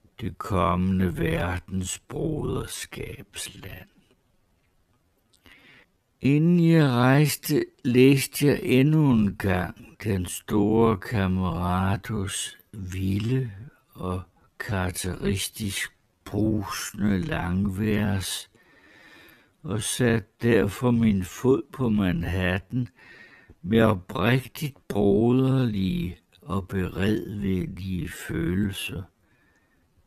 det kommende verdens broderskabsland. Inden jeg rejste, læste jeg endnu en gang den store kamerados vilde og karakteristisk brusende langværs, og satte derfor min fod på Manhattan med oprigtigt broderlige og beredvillige følelser,